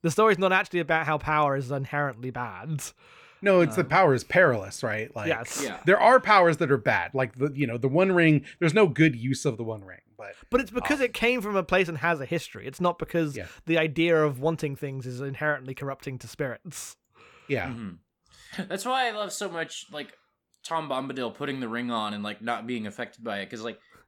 The story's not actually about how power is inherently bad. No, it's um, the power is perilous, right? Like, yes, yeah. there are powers that are bad, like the you know the One Ring. There's no good use of the One Ring. But it's because it came from a place and has a history. It's not because yeah. the idea of wanting things is inherently corrupting to spirits. Yeah. Mm-hmm. That's why I love so much, like, Tom Bombadil putting the ring on and, like, not being affected by it. Because, like,